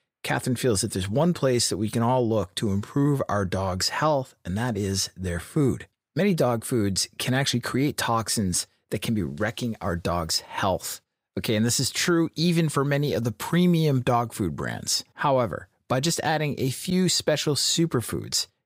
Catherine feels that there's one place that we can all look to improve our dogs' health, and that is their food. Many dog foods can actually create toxins that can be wrecking our dog's health. Okay, and this is true even for many of the premium dog food brands. However, by just adding a few special superfoods